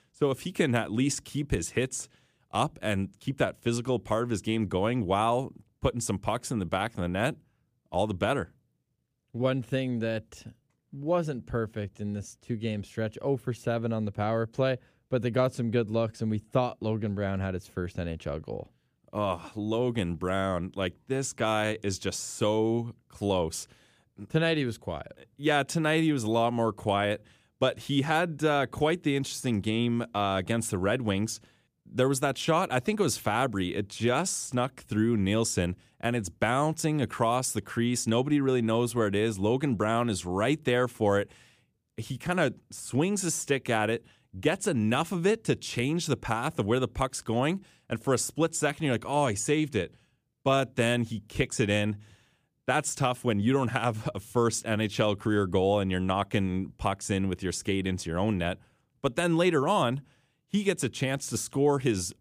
so if he can at least keep his hits up and keep that physical part of his game going while putting some pucks in the back of the net, all the better. One thing that wasn't perfect in this two game stretch, 0 for 7 on the power play, but they got some good looks, and we thought Logan Brown had his first NHL goal. Oh, Logan Brown, like this guy is just so close. Tonight he was quiet. Yeah, tonight he was a lot more quiet, but he had uh, quite the interesting game uh, against the Red Wings. There was that shot, I think it was Fabry. It just snuck through Nielsen and it's bouncing across the crease. Nobody really knows where it is. Logan Brown is right there for it. He kind of swings his stick at it, gets enough of it to change the path of where the puck's going. And for a split second, you're like, oh, I saved it. But then he kicks it in. That's tough when you don't have a first NHL career goal and you're knocking pucks in with your skate into your own net. But then later on, he gets a chance to score his